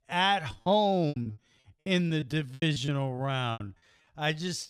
at home in the divisional round i